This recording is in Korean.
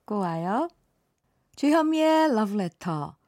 와요. 주현미의 Love Letter.